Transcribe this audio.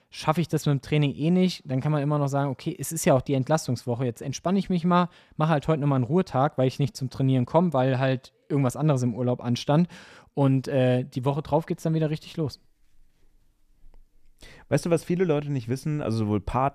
schaffe ich das mit dem Training eh nicht, dann kann man immer noch sagen, okay, es ist ja auch die Entlastungswoche, jetzt entspanne ich mich mal, mache halt heute nochmal einen Ruhetag, weil ich nicht zum Trainieren komme, weil halt irgendwas anderes im Urlaub anstand und äh, die Woche drauf geht es dann wieder richtig los. Weißt du, was viele Leute nicht wissen, also sowohl